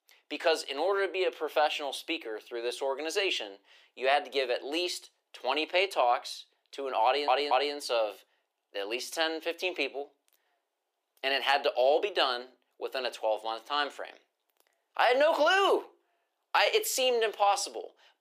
Because in order to be a professional speaker through this organization, you had to give at least 20 pay talks to an audience of at least 10, 15 people, and it had to all be done within a 12-month time frame. I had no clue. I it seemed impossible,